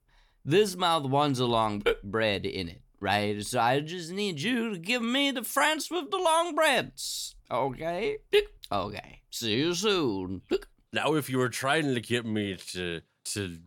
This mouth wants a long bread in it, right? So I just need you to give me the France with the long breads. Okay? okay. See you soon. Now, if you were trying to get me to. To